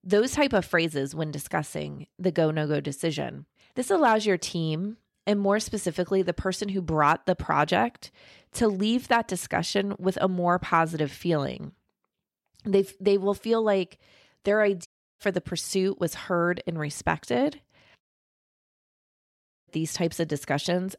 those type of phrases when discussing the go no go decision this allows your team and more specifically, the person who brought the project to leave that discussion with a more positive feeling. They've, they will feel like their idea for the pursuit was heard and respected. with these types of discussions,